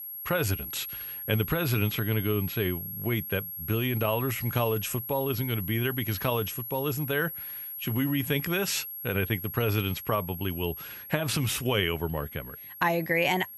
presidents, and the presidents are going to go and say, Wait, that billion dollars from college football isn't going to be there because college football isn't there. Should we rethink this? And I think the presidents probably will have some sway over Mark Emmerich. I agree. And